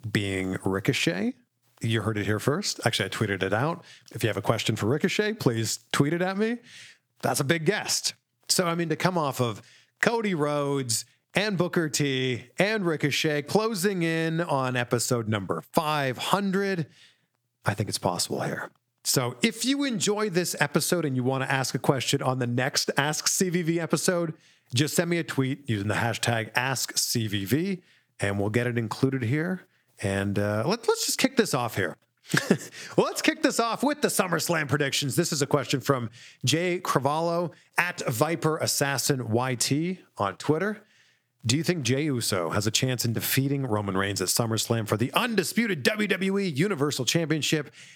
being Ricochet? You heard it here first. Actually, I tweeted it out. If you have a question for Ricochet, please tweet it at me. That's a big guest. So, I mean, to come off of Cody Rhodes and Booker T and Ricochet closing in on episode number 500. I think it's possible here. So if you enjoy this episode and you want to ask a question on the next Ask CVV episode, just send me a tweet using the hashtag AskCVV and we'll get it included here. And uh, let, let's just kick this off here. well, let's kick this off with the SummerSlam predictions. This is a question from Jay Cravalo at YT on Twitter do you think jay uso has a chance in defeating roman reigns at summerslam for the undisputed wwe universal championship